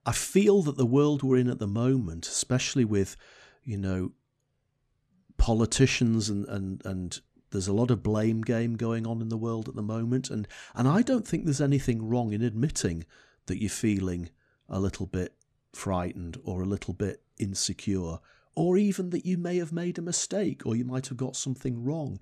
I feel that the world we're in at the moment, especially with you know politicians and, and, and there's a lot of blame game going on in the world at the moment. And, and I don't think there's anything wrong in admitting that you're feeling a little bit frightened or a little bit insecure, or even that you may have made a mistake or you might have got something wrong,